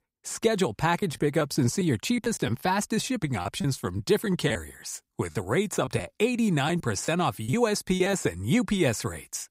Schedule package pickups and see your cheapest and fastest shipping options from different carriers. With rates up to 89% off USPS and UPS rates.